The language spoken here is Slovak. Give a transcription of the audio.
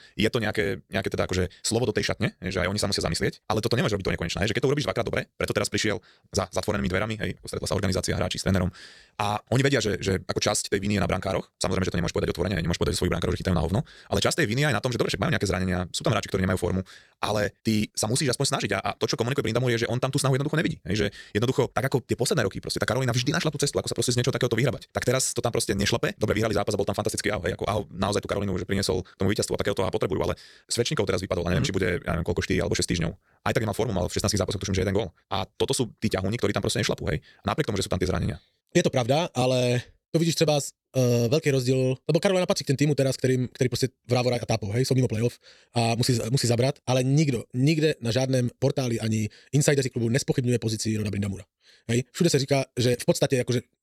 Je to nejaké, nejaké teda akože slovo do tej šatne, je, že aj oni sa musia zamyslieť. Ale toto nemáš robiť, to je Že Keď to urobíš dvakrát dobre... Preto teraz prišiel za zatvorenými dverami, hej, ako stretla sa organizácia, hráči s trénerom. A oni vedia, že, že ako časť tej viny je na brankároch. Samozrejme, že to nemôžeš povedať otvorene, aj nemôžeš povedať zo so svojich brankárov, že chytajú na hovno. Ale časť tej viny je aj na tom, že dobre, však majú nejaké zranenia, sú tam hráči, ktorí nemajú formu, ale ty sa musíš aspoň snažiť a, a, to, čo komunikuje Brindamur je, že on tam tú snahu jednoducho nevidí. Hej? že jednoducho, tak ako tie posledné roky, proste tá Karolina vždy našla tú cestu, ako sa proste z niečoho takéhoto vyhrabať. Tak teraz to tam proste nešlape. Dobre, vyhrali zápas a bol tam fantastický ahoj. ako aho, naozaj tú Karolinu, že priniesol tomu víťazstvu a takéhoto a potrebujú, ale Svečníkov teraz vypadol a neviem, mm. či bude, ja neviem, koľko, 4 alebo 6 týždňov aj tak nemal formu, mal v 16 zápasoch, tuším, že jeden gól. A toto sú tí ťahúni, ktorí tam proste nešlapú, hej. Napriek tomu, že sú tam tie zranenia. Je to pravda, ale to vidíš třeba z, uh, veľký rozdiel, lebo Karolina patrí k tým týmu teraz, ktorý proste vrávoraj a tápou, hej, sú mimo playoff, a musí, musí zabrať, ale nikto, nikde na žádném portáli ani insideri klubu nespochybňuje pozícii Roda Brindamura. Hej. Všude sa říká, že v podstate akože